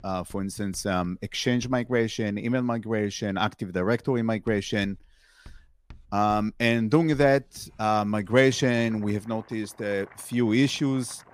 for instance, um, exchange migration, email migration, Active Directory migration. Um, and doing that uh, migration, we have noticed a few issues